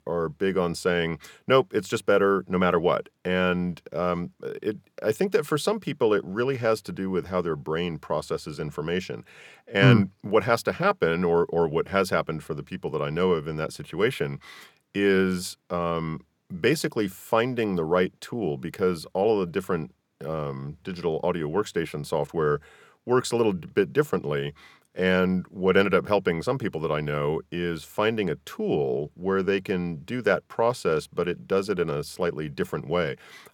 are big on saying nope it's just better no matter what and um, it I think that for some people it really has to do with how their brain processes information and mm. what has to happen or, or what has happened for the people that I know of in that situation is um, basically finding the right tool because all of the different, um, digital audio workstation software works a little bit differently. And what ended up helping some people that I know is finding a tool where they can do that process, but it does it in a slightly different way.